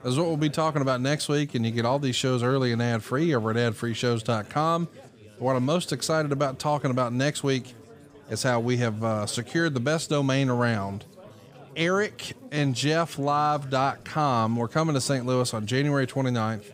is what we'll be talking about next week, and you get all these shows early and ad free over at AdFreeShows.com. But what I'm most excited about talking about next week is how we have uh, secured the best domain around, Eric and Jeff Live.com. We're coming to St. Louis on January 29th.